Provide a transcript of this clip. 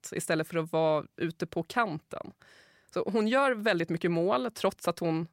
istället för att vara ute på kanten. Så hon gör väldigt mycket mål trots att hon